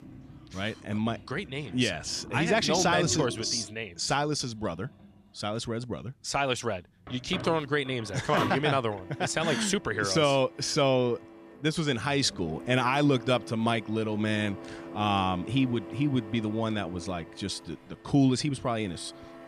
right? And my great names. Yes, I he's had actually no Silas. Mentors S- with these names, Silas's brother, Silas Red's brother, Silas Red. You keep throwing great names at. Come on, give me another one. I sound like superheroes. So, so this was in high school, and I looked up to Mike Little, man. Um, he would he would be the one that was like just the, the coolest. He was probably in his.